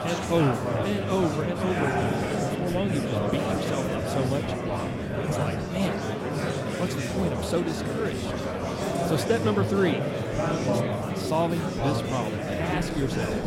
and over and over and over again. And before long, you've just beat yourself up so much. It's like, man, what's the point? I'm so discouraged. So, step number three is solving this problem. Ask yourself,